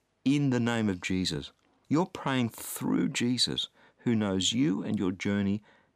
in the name of Jesus, you're praying through Jesus, who knows you and your journey